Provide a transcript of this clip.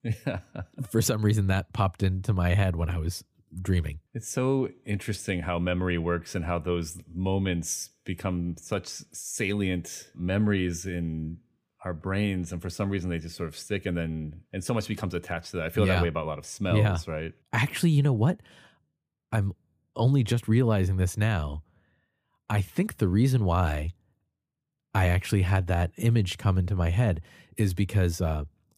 for some reason that popped into my head when i was dreaming it's so interesting how memory works and how those moments become such salient memories in our brains and for some reason they just sort of stick and then and so much becomes attached to that i feel yeah. that way about a lot of smells yeah. right actually you know what i'm only just realizing this now i think the reason why i actually had that image come into my head is because uh